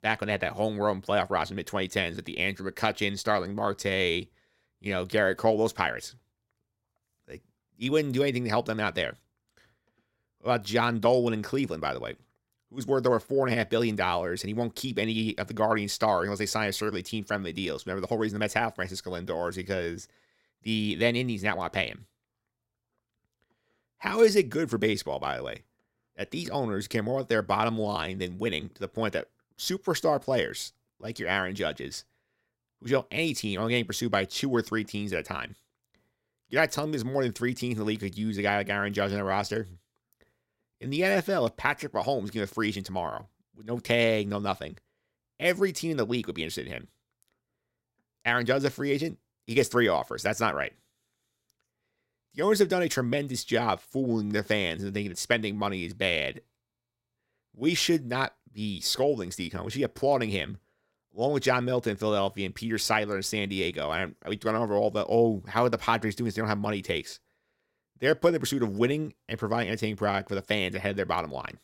back when they had that home run playoff roster in the mid-2010s with the Andrew McCutcheon, Starling Marte, you know, Garrett Cole, those Pirates. Like, he wouldn't do anything to help them out there. About John Dolan in Cleveland, by the way, who's worth over four and a half billion dollars and he won't keep any of the Guardian star unless they sign a certainly team friendly deal. So remember the whole reason the Mets have Francisco Lindor is because the then indians not want to pay him. How is it good for baseball, by the way, that these owners care more about their bottom line than winning to the point that superstar players like your Aaron Judges, who show any team are only getting pursued by two or three teams at a time. You're not telling me there's more than three teams in the league could use a guy like Aaron Judge on a roster? In the NFL, if Patrick Mahomes gives a free agent tomorrow with no tag, no nothing, every team in the league would be interested in him. Aaron Jones a free agent. He gets three offers. That's not right. The owners have done a tremendous job fooling their fans and thinking that spending money is bad. We should not be scolding Steve Cohen. We should be applauding him. Along with John Milton in Philadelphia and Peter Seiler in San Diego. And we run over all the, oh, how are the Padres doing? So they don't have money takes. They're put in the pursuit of winning and providing entertaining product for the fans ahead of their bottom line.